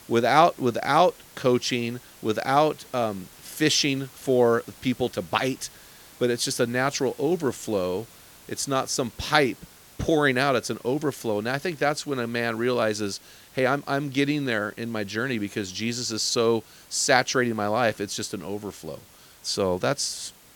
without without coaching without um, fishing for people to bite but it's just a natural overflow it's not some pipe pouring out it's an overflow and i think that's when a man realizes hey i'm, I'm getting there in my journey because jesus is so saturating my life it's just an overflow so